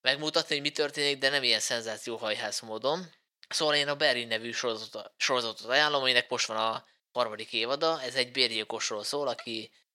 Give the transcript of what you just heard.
megmutatni, hogy mi történik, de nem ilyen szenzációhajhász módon. Szóval én a Beri nevű sorozata, sorozatot ajánlom, aminek most van a harmadik évada. Ez egy bérgyilkossal szól, aki